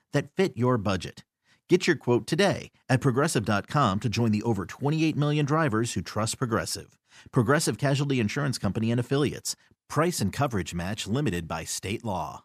that fit your budget. Get your quote today at progressive.com to join the over 28 million drivers who trust Progressive. Progressive Casualty Insurance Company and Affiliates. Price and coverage match limited by state law.